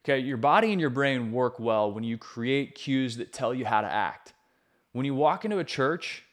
Okay, your body and your brain work well when you create cues that tell you how to act. When you walk into a church,